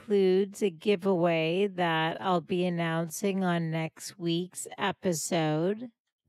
a giveaway that I'll be announcing on next week's episode